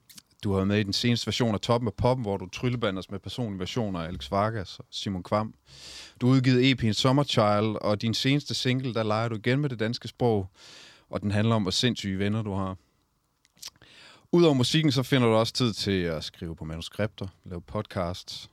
Du har med i den seneste version af Toppen af Poppen, hvor du os med personlige versioner af Alex Vargas og Simon Kvam. Du har udgivet EP'en Sommerchild, og din seneste single, der leger du igen med det danske sprog, og den handler om, hvor sindssyge venner du har. Udover musikken, så finder du også tid til at skrive på manuskripter, lave podcasts,